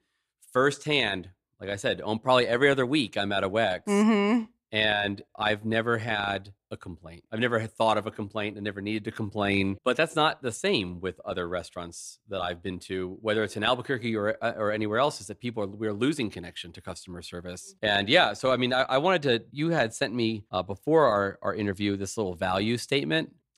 firsthand like i said on probably every other week i'm out of wax and i've never had a complaint i've never had thought of a complaint and never needed to complain but that's not the same with other restaurants that i've been to whether it's in albuquerque or or anywhere else is that people are, we're losing connection to customer service and yeah so i mean i, I wanted to you had sent me uh, before our, our interview this little value statement